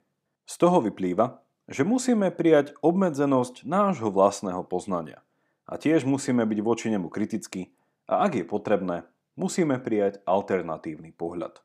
Z toho vyplýva, že musíme prijať obmedzenosť nášho vlastného poznania a tiež musíme byť voči nemu kriticky a ak je potrebné, musíme prijať alternatívny pohľad.